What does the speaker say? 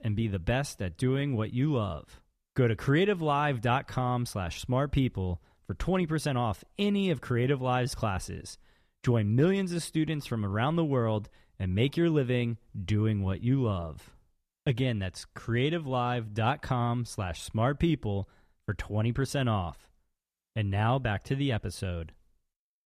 and be the best at doing what you love. Go to Creative smart SmartPeople for twenty percent off any of Creative Live's classes. Join millions of students from around the world and make your living doing what you love. Again, that's slash Smart People for 20% off. And now back to the episode.